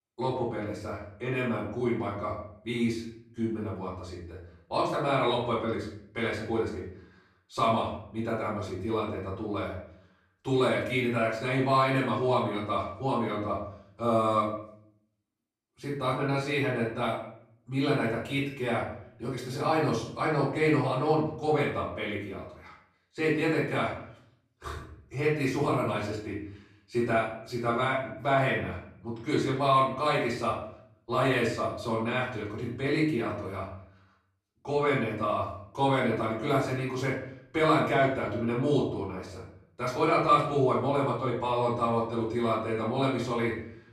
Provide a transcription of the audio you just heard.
loppupeleissä enemmän kuin vaikka 5-10 vuotta sitten? Vai onko tämä määrä loppupeleissä peleissä kuitenkin sama, mitä tämmöisiä tilanteita tulee? tulee että kiinnitetäänkö näihin vaan enemmän huomiota? huomiota. Öö, sitten taas mennään siihen, että millä näitä kitkeä, niin oikeastaan se ainoa, ainoa keinohan on koventaa pelikieltoja. Se ei tietenkään heti suoranaisesti sitä, sitä vä- vähennä, mutta kyllä sillä vaan on kaikissa lajeissa se on nähty, että kun niitä pelikieltoja kovennetaan, kovennetaan niin kyllähän se, niin se pelaajan käyttäytyminen muuttuu näissä. Tässä voidaan taas puhua, että molemmat oli pallon tavoittelutilanteita, molemmissa oli